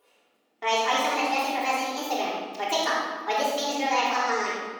Or are you someone that's dressing, professing Instagram or TikTok or this famous girl that I follow online?